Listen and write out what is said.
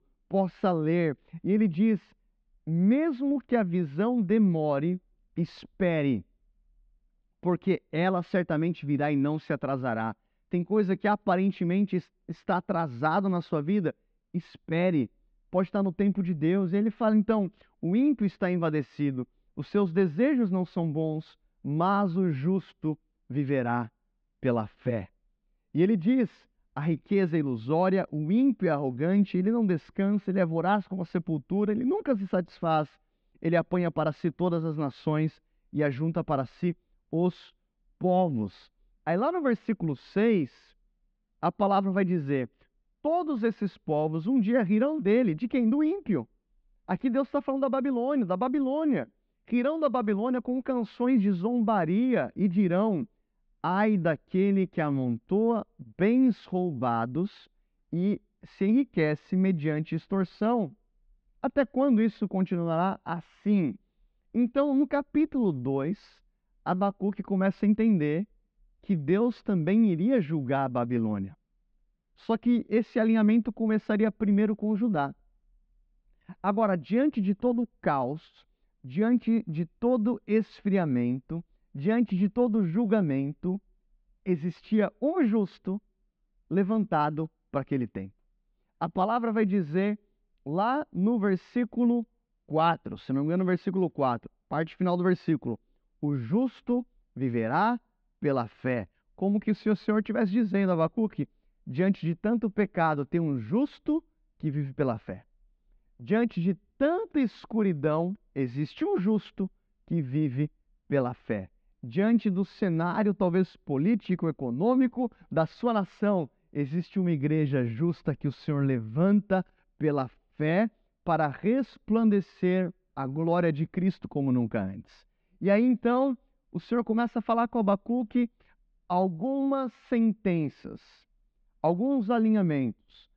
possa ler. E ele diz, mesmo que a visão demore, espere, porque ela certamente virá e não se atrasará. Tem coisa que aparentemente está atrasada na sua vida? Espere, pode estar no tempo de Deus. E ele fala então: o ímpio está envadecido, os seus desejos não são bons, mas o justo viverá pela fé. E ele diz: a riqueza é ilusória, o ímpio é arrogante, ele não descansa, ele é voraz como a sepultura, ele nunca se satisfaz, ele apanha para si todas as nações e ajunta para si os povos. Aí lá no versículo 6, a palavra vai dizer Todos esses povos um dia rirão dele. De quem? Do ímpio. Aqui Deus está falando da Babilônia, da Babilônia. Rirão da Babilônia com canções de zombaria e dirão Ai daquele que amontoa bens roubados e se enriquece mediante extorsão. Até quando isso continuará assim? Então no capítulo 2, Abacuque começa a entender que Deus também iria julgar a Babilônia. Só que esse alinhamento começaria primeiro com o Judá. Agora, diante de todo o caos, diante de todo o esfriamento, diante de todo o julgamento, existia um justo levantado para aquele tempo. A palavra vai dizer lá no versículo 4, se não me engano, versículo 4, parte final do versículo, o justo viverá pela fé, como que o Senhor tivesse dizendo, Abacuque, diante de tanto pecado tem um justo que vive pela fé, diante de tanta escuridão existe um justo que vive pela fé, diante do cenário talvez político econômico da sua nação existe uma igreja justa que o Senhor levanta pela fé para resplandecer a glória de Cristo como nunca antes, e aí então o Senhor começa a falar com Abacuque algumas sentenças, alguns alinhamentos,